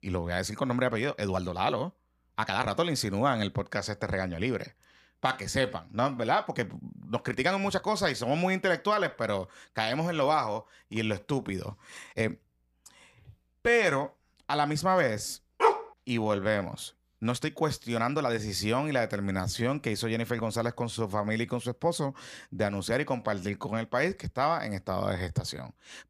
y lo voy a decir con nombre y apellido: Eduardo Lalo, a cada rato le insinúan en el podcast este regaño libre, para que sepan, ¿no? ¿verdad? Porque nos critican en muchas cosas y somos muy intelectuales, pero caemos en lo bajo y en lo estúpido. Eh, pero, a la misma vez, y volvemos. No estoy cuestionando la decisión y la determinación que hizo Jennifer González con su familia y con su esposo de anunciar y compartir con el país que estaba en estado de gestación.